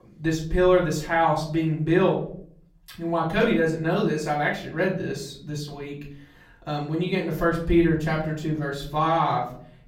this pillar, this house being built. And while Cody doesn't know this, I've actually read this this week. Um, when you get into First Peter chapter two verse five,